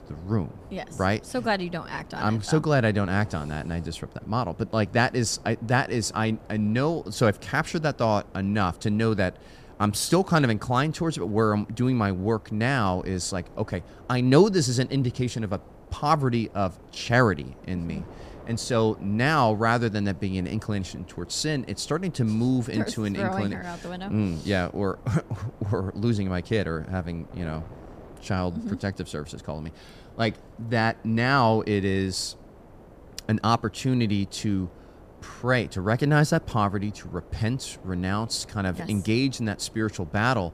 the room. Yes. Right. So glad you don't act on that. I'm it, so though. glad I don't act on that and I disrupt that model. But like that is, I, that is I, I know, so I've captured that thought enough to know that I'm still kind of inclined towards it, but where I'm doing my work now is like, okay, I know this is an indication of a poverty of charity in mm-hmm. me and so now rather than that being an inclination towards sin it's starting to move They're into throwing an inclination her out the window. Mm, yeah or or losing my kid or having you know child mm-hmm. protective services calling me like that now it is an opportunity to pray to recognize that poverty to repent renounce kind of yes. engage in that spiritual battle